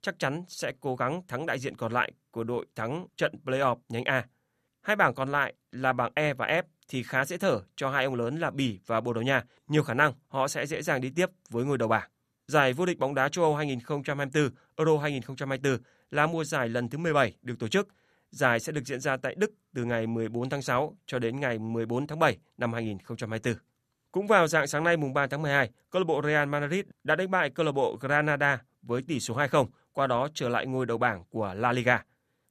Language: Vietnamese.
chắc chắn sẽ cố gắng thắng đại diện còn lại của đội thắng trận playoff nhánh A. Hai bảng còn lại là bảng E và F thì khá dễ thở cho hai ông lớn là Bỉ và Bồ Đào Nha, nhiều khả năng họ sẽ dễ dàng đi tiếp với ngôi đầu bảng. Giải vô địch bóng đá châu Âu 2024, Euro 2024 là mùa giải lần thứ 17 được tổ chức. Giải sẽ được diễn ra tại Đức từ ngày 14 tháng 6 cho đến ngày 14 tháng 7 năm 2024. Cũng vào dạng sáng nay mùng 3 tháng 12, câu lạc bộ Real Madrid đã đánh bại câu lạc bộ Granada với tỷ số 2-0, qua đó trở lại ngôi đầu bảng của La Liga.